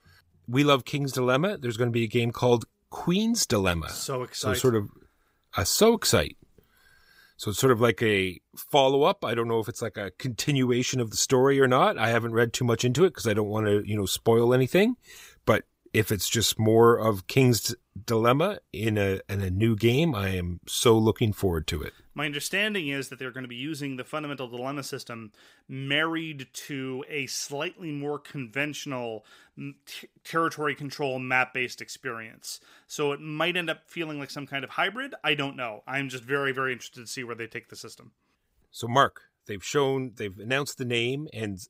We love King's Dilemma. There's going to be a game called Queen's Dilemma. So excited. So sort of a uh, so excited. So it's sort of like a follow up. I don't know if it's like a continuation of the story or not. I haven't read too much into it because I don't want to, you know, spoil anything if it's just more of king's dilemma in a in a new game i am so looking forward to it my understanding is that they're going to be using the fundamental dilemma system married to a slightly more conventional t- territory control map based experience so it might end up feeling like some kind of hybrid i don't know i'm just very very interested to see where they take the system so mark they've shown they've announced the name and